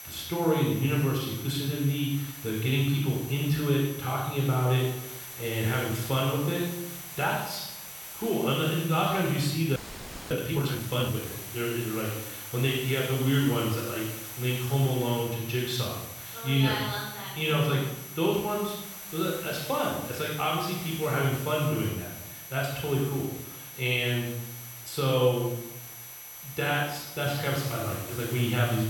the story, the universe, the inclusivity, the getting people into it, talking about it, and having fun with it—that's cool. And, and a lot of times, you see that the people are just having fun with it. They're, they're like when they you have the weird ones that like link Home Alone to Jigsaw. Oh you yeah, know, I love that. You know, it's ones. like those ones. That's fun. It's like obviously people are having fun doing that. That's totally cool. And so. That's that's the kind of stuff I like. It's like when you have these